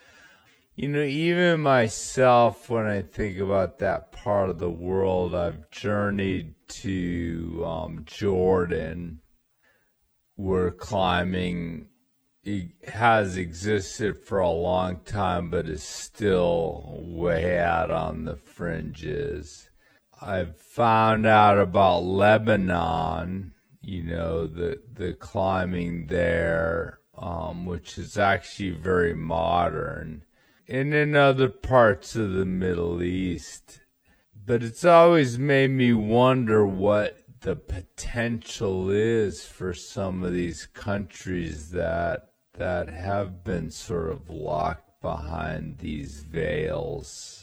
You know, even myself, when I think about that part of the world, I've journeyed to um, Jordan, where climbing it has existed for a long time, but is still way out on the fringes. I've found out about Lebanon, you know, the, the climbing there, um, which is actually very modern, and in other parts of the Middle East. But it's always made me wonder what the potential is for some of these countries that, that have been sort of locked behind these veils